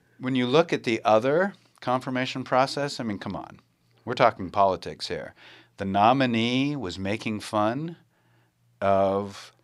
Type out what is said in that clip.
when you look at the other confirmation process, I mean, come on. We're talking politics here. The nominee was making fun of.